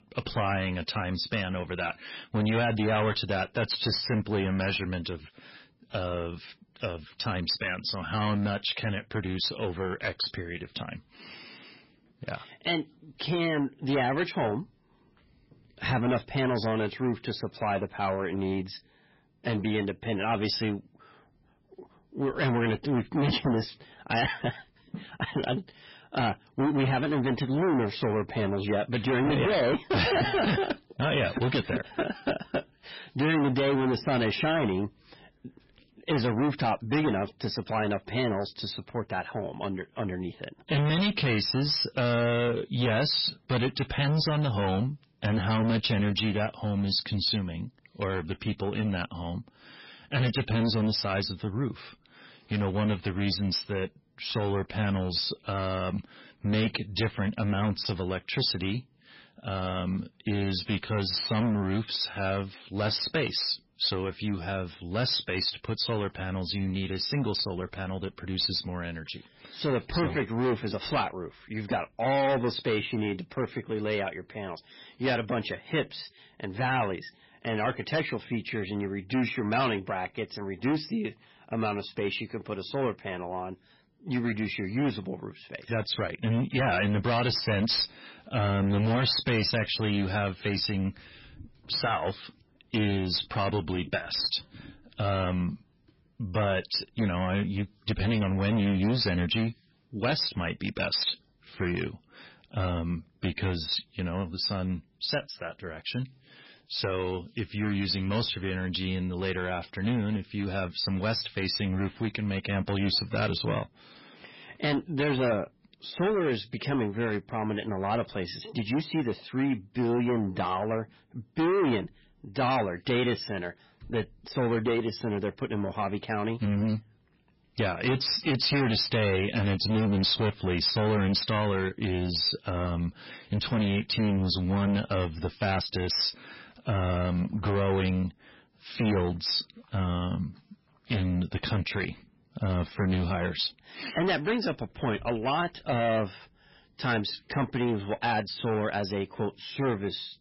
applying a time span over that when you add the hour to that that's just simply a measurement of of of time span so how much can it produce over x period of time yeah and can the average home have enough panels on its roof to supply the power it needs and be independent obviously we're, and we're going to we've mentioned this I, I, I, uh, we, we haven't invented lunar solar panels yet, but during the oh, yeah. day. oh, yeah, we'll get there. During the day, when the sun is shining, is a rooftop big enough to supply enough panels to support that home under, underneath it? In many cases, uh, yes, but it depends on the home and how much energy that home is consuming or the people in that home. And it depends on the size of the roof. You know, one of the reasons that. Solar panels um, make different amounts of electricity um, is because some roofs have less space. So, if you have less space to put solar panels, you need a single solar panel that produces more energy. So, the perfect so. roof is a flat roof. You've got all the space you need to perfectly lay out your panels. You got a bunch of hips and valleys and architectural features, and you reduce your mounting brackets and reduce the amount of space you can put a solar panel on. You reduce your usable roof space. That's right. And yeah, in the broadest sense, um, the more space actually you have facing south is probably best. Um, but, you know, you, depending on when you use energy, west might be best for you um, because, you know, the sun sets that direction. So, if you're using most of your energy in the later afternoon, if you have some west-facing roof, we can make ample use of that as well. And there's a solar is becoming very prominent in a lot of places. Did you see the three billion dollar billion dollar data center the solar data center they're putting in Mojave County? Mm-hmm. Yeah, it's it's here to stay, and it's moving swiftly. Solar installer is um, in 2018 was one of the fastest. Um, growing fields um, in the country uh, for new hires. And that brings up a point. A lot of times, companies will add solar as a quote service